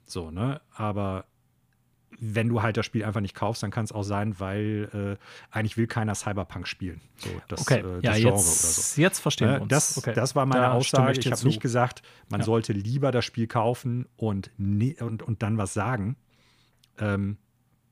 So, ne? Aber wenn du halt das Spiel einfach nicht kaufst, dann kann es auch sein, weil äh, eigentlich will keiner Cyberpunk spielen. So, das, okay. äh, das ja, Genre jetzt, oder so. jetzt verstehen äh, das, wir uns. Okay. Das war meine da Aussage. Ich habe so. nicht gesagt, man ja. sollte lieber das Spiel kaufen und, und, und dann was sagen.